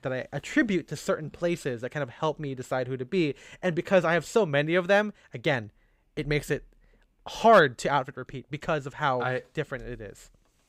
that I attribute to certain places that kind of help me decide who to be. And because I have so many of them, again, it makes it hard to outfit repeat because of how I, different it is